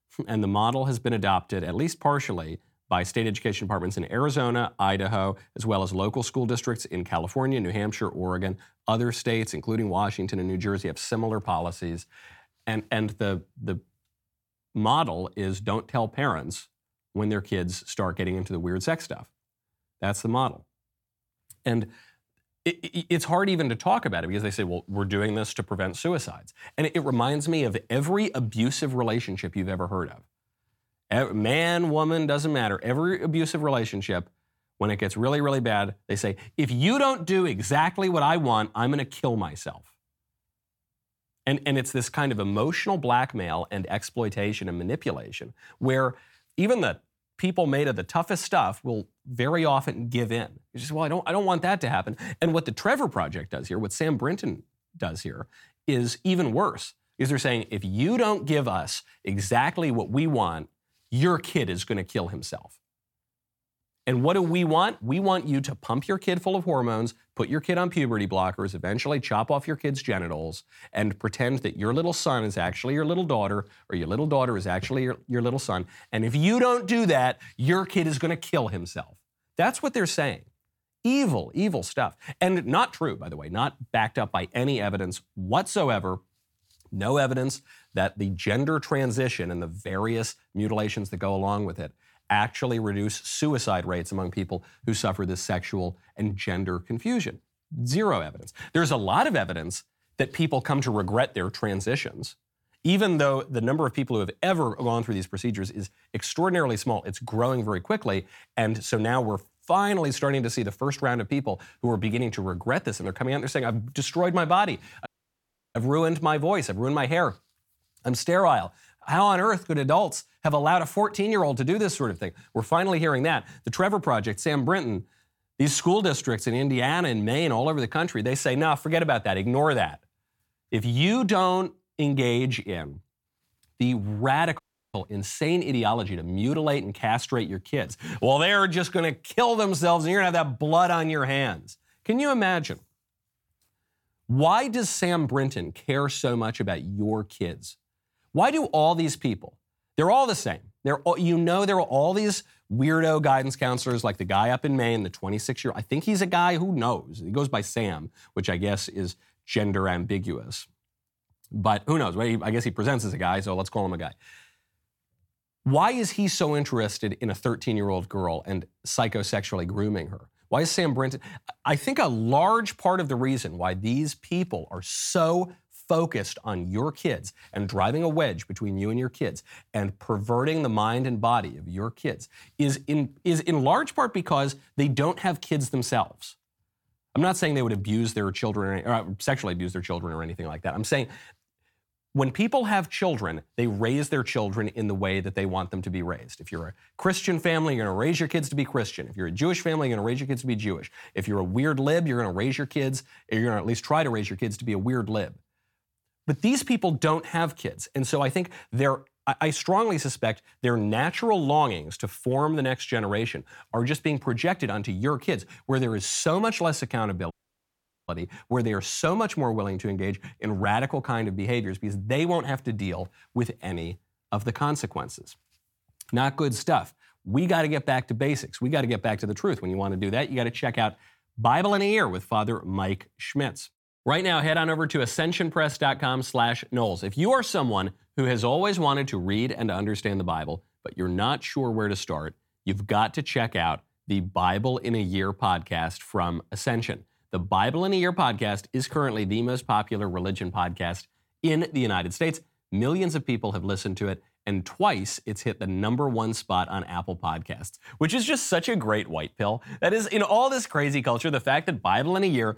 and the model has been adopted at least partially by state education departments in Arizona, Idaho, as well as local school districts in California, New Hampshire, Oregon, other states, including Washington and New Jersey, have similar policies. And, and the, the model is don't tell parents when their kids start getting into the weird sex stuff. That's the model. And it, it, it's hard even to talk about it because they say, well, we're doing this to prevent suicides. And it, it reminds me of every abusive relationship you've ever heard of man, woman, doesn't matter, every abusive relationship, when it gets really, really bad, they say, if you don't do exactly what I want, I'm gonna kill myself. And and it's this kind of emotional blackmail and exploitation and manipulation where even the people made of the toughest stuff will very often give in. You just well, I don't I don't want that to happen. And what the Trevor Project does here, what Sam Brinton does here, is even worse. Is they're saying if you don't give us exactly what we want. Your kid is going to kill himself. And what do we want? We want you to pump your kid full of hormones, put your kid on puberty blockers, eventually chop off your kid's genitals, and pretend that your little son is actually your little daughter, or your little daughter is actually your, your little son. And if you don't do that, your kid is going to kill himself. That's what they're saying. Evil, evil stuff. And not true, by the way, not backed up by any evidence whatsoever no evidence that the gender transition and the various mutilations that go along with it actually reduce suicide rates among people who suffer this sexual and gender confusion zero evidence there's a lot of evidence that people come to regret their transitions even though the number of people who have ever gone through these procedures is extraordinarily small it's growing very quickly and so now we're finally starting to see the first round of people who are beginning to regret this and they're coming out and they're saying i've destroyed my body i've ruined my voice i've ruined my hair i'm sterile how on earth could adults have allowed a 14-year-old to do this sort of thing we're finally hearing that the trevor project sam brinton these school districts in indiana and maine all over the country they say no forget about that ignore that if you don't engage in the radical insane ideology to mutilate and castrate your kids well they're just going to kill themselves and you're going to have that blood on your hands can you imagine why does sam brinton care so much about your kids why do all these people, they're all the same, they're all, you know, there are all these weirdo guidance counselors, like the guy up in Maine, the 26 year old, I think he's a guy, who knows? He goes by Sam, which I guess is gender ambiguous. But who knows? Well, he, I guess he presents as a guy, so let's call him a guy. Why is he so interested in a 13 year old girl and psychosexually grooming her? Why is Sam Brinton? I think a large part of the reason why these people are so Focused on your kids and driving a wedge between you and your kids and perverting the mind and body of your kids is in, is in large part because they don't have kids themselves. I'm not saying they would abuse their children or sexually abuse their children or anything like that. I'm saying when people have children, they raise their children in the way that they want them to be raised. If you're a Christian family, you're going to raise your kids to be Christian. If you're a Jewish family, you're going to raise your kids to be Jewish. If you're a weird lib, you're going to raise your kids, or you're going to at least try to raise your kids to be a weird lib. But these people don't have kids, and so I think they're—I strongly suspect their natural longings to form the next generation are just being projected onto your kids, where there is so much less accountability, where they are so much more willing to engage in radical kind of behaviors because they won't have to deal with any of the consequences. Not good stuff. We got to get back to basics. We got to get back to the truth. When you want to do that, you got to check out Bible in a Year with Father Mike Schmitz. Right now head on over to AscensionPress.com/slash Knowles. If you're someone who has always wanted to read and understand the Bible, but you're not sure where to start, you've got to check out the Bible in a year podcast from Ascension. The Bible in a Year podcast is currently the most popular religion podcast in the United States. Millions of people have listened to it, and twice it's hit the number one spot on Apple Podcasts, which is just such a great white pill. That is, in all this crazy culture, the fact that Bible in a Year